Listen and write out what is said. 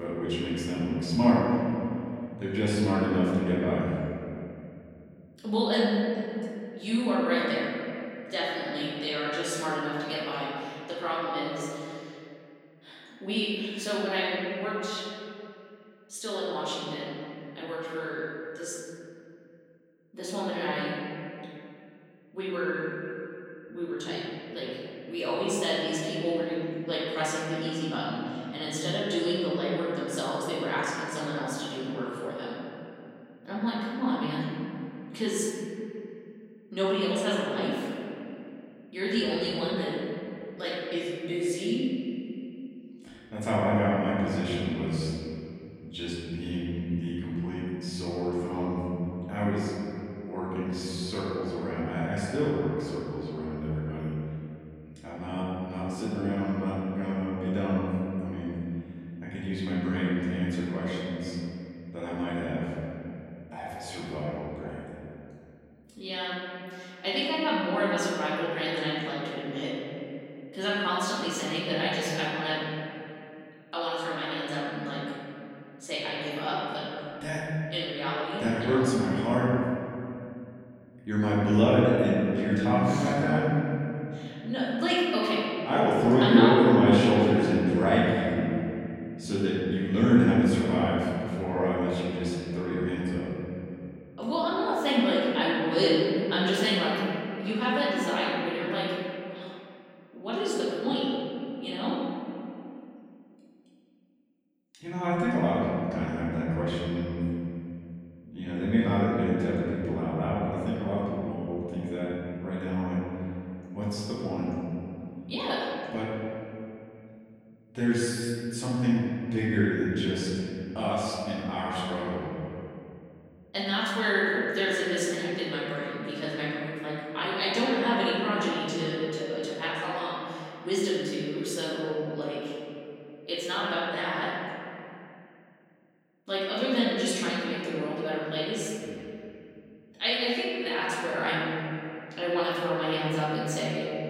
it, which makes them look smart. They're just smart enough to get by. Well, and you are right there. Definitely, they are just smart enough to get by. The problem is, we. So when I worked still in Washington, I worked for this this woman and i we were we were tight like we always said these people were like pressing the easy button and instead of doing the legwork themselves they were asking someone else to do the work for them and i'm like come on man cuz nobody else has a life you're the only one that like is busy that's how i got my position was just being the complete sore thumb i was working circles around I, I still work circles around everybody i'm not i'm not sitting around i'm not going to be dumb i mean i can use my brain to answer questions that i might have i have a survival brain yeah i think i have more of a survival brain than i'd like to admit cuz i'm constantly saying that i just i want to i want to throw my hands up and like say I give up but that in reality that hurts my heart you're my blood and you're talking like that no like okay i will throw I'm you not... over my shoulders and drag you so that you learn how to survive before i let you just throw your hands up well i'm not saying like i would i'm just saying like you have that desire when you're like what is the point you know you know, I think a lot of people kind of have that question. You know, they may not admit it to other people out loud, but I think a lot of people think that right now, like, what's the point? Yeah. But there's something bigger than just us in our struggle. And that's where there's a disconnect in my brain because my brain's like, I, I don't have any progeny to, to, to pass along wisdom to. So, like, it's not about that like other than just trying to make the world a better place i i think that's where i'm i want to throw my hands up and say